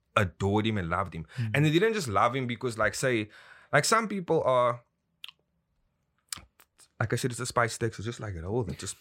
adored him and loved him. Mm. And they didn't just love him because, like, say, like some people are, like I said, it's a spice stick. So just like it all, they just